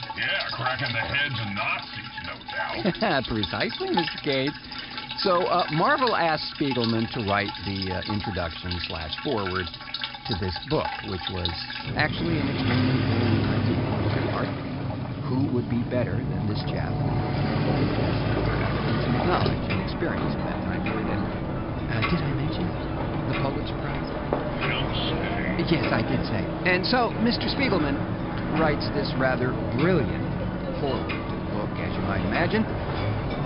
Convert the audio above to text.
yeah cracking the heads of nazis no doubt. precisely mr gates so uh, marvel asked spiegelman to write the uh, introduction slash forward to this book which was actually an extremely brilliant idea on their part who would be better than this chap who uh, has a rather intimate knowledge and experience of that time period and uh, did i mention the pulitzer prize you don't say yes i did say and so mr spiegelman. Writes this rather brilliant foreword to the book, as you might imagine,